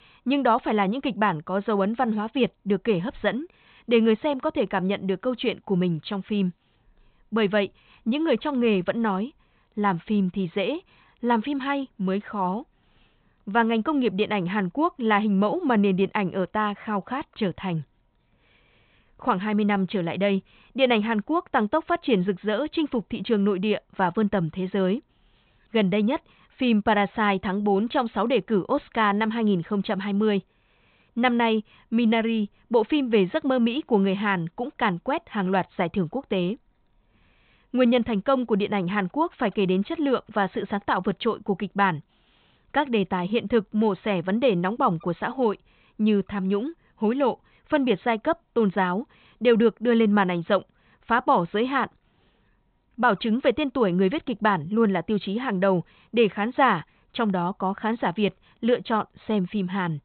nhưng đó phải là những kịch bản có dấu ấn văn hóa Việt được kể hấp dẫn để người xem có thể cảm nhận được câu chuyện của mình trong phim. Bởi vậy, những người trong nghề vẫn nói, làm phim thì dễ, làm phim hay mới khó. Và ngành công nghiệp điện ảnh Hàn Quốc là hình mẫu mà nền điện ảnh ở ta khao khát trở thành. Khoảng 20 năm trở lại đây, điện ảnh Hàn Quốc tăng tốc phát triển rực rỡ chinh phục thị trường nội địa và vươn tầm thế giới. Gần đây nhất, phim Parasite thắng 4 trong 6 đề cử Oscar năm 2020. Năm nay, Minari, bộ phim về giấc mơ Mỹ của người Hàn cũng càn quét hàng loạt giải thưởng quốc tế. Nguyên nhân thành công của điện ảnh Hàn Quốc phải kể đến chất lượng và sự sáng tạo vượt trội của kịch bản. Các đề tài hiện thực mổ xẻ vấn đề nóng bỏng của xã hội như tham nhũng, hối lộ, phân biệt giai cấp, tôn giáo đều được đưa lên màn ảnh rộng, phá bỏ giới hạn Bảo chứng về tên tuổi người viết kịch bản luôn là tiêu chí hàng đầu để khán giả, trong đó có khán giả Việt lựa chọn xem phim Hàn.